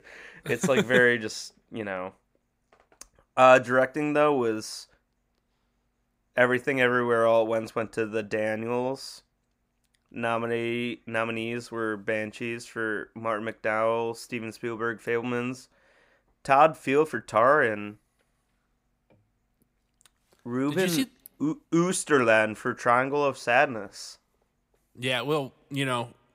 It's like very just you know. Uh, directing though was everything everywhere all at once went, went to the Daniels. Nominee, nominees were banshees for Martin McDowell, Steven Spielberg, Fablemans, Todd Field for Tar and. Ruben Did you see th- o- Oosterland for Triangle of Sadness. Yeah, well, you know,